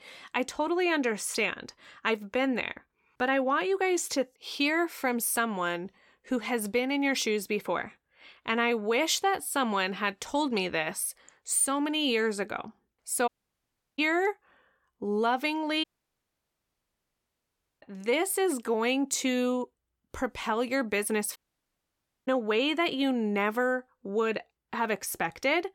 I totally understand. I've been there. But I want you guys to hear from someone who has been in your shoes before. And I wish that someone had told me this so many years ago. So here lovingly that this is going to propel your business a way that you never would have expected.